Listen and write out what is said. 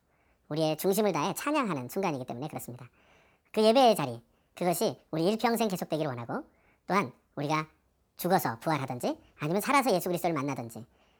우리의 중심을 다해 찬양하는 순간이기 때문에 그렇습니다. 그 예배의 자리, 그것이 우리 일평생 계속되기를 원하고 또한 우리가 죽어서 부활하든지 아니면 살아서 예수 그리스도를 만나든지